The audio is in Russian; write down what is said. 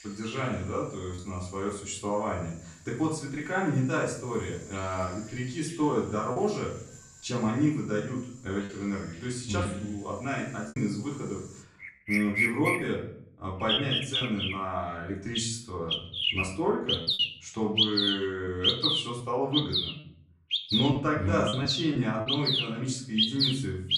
поддержание, да, то есть на свое существование. Так вот, с ветряками не та история. Ветряки стоят дороже, чем они выдают электроэнергию. То есть, сейчас mm-hmm. одна, один из выходов в Европе поднять цены на электричество настолько, чтобы это все стало выгодным, но тогда mm. значение одной экономической единицы